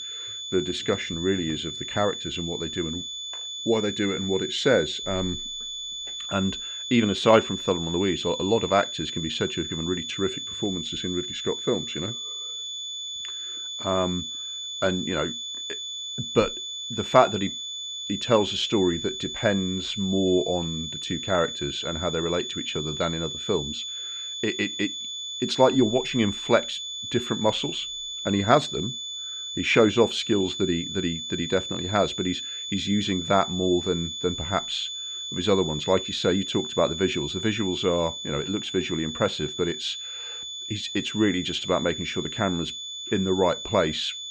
the discussion really is of the characters and what they do and why they do it and what it says. Um, and even aside from Thelma Louise, a lot of actors can be said to have given really terrific performances in Ridley Scott films. You know, um, and you know, but the fact that he he tells a story that depends more on the two characters and how they relate to each other than in other films. It, it, it it's like you're watching him flex different muscles and he has them. He shows off skills that he that he that he definitely has, but he's he's using that more than than perhaps of his other ones. Like you say, you talked about the visuals. The visuals are, you know, it looks visually impressive, but it's he's it's really just about making sure the camera's in the right place